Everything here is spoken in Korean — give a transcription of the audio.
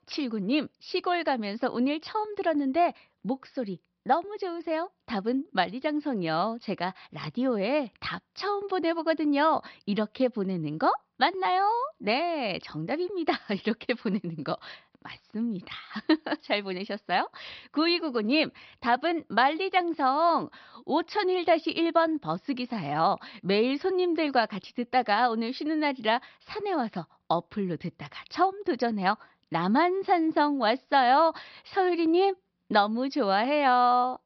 1579님 시골 가면서 오늘 처음 들었는데 목소리 너무 좋으세요. 답은 만리장성이요. 제가 라디오에 답 처음 보내보거든요. 이렇게 보내는 거 맞나요? 네 정답입니다. 이렇게 보내는 거. 맞습니다. 잘 보내셨어요? 9299님, 답은 만리장성 5001-1번 버스기사예요. 매일 손님들과 같이 듣다가 오늘 쉬는 날이라 산에 와서 어플로 듣다가 처음 도전해요. 남한산성 왔어요. 서유리님, 너무 좋아해요.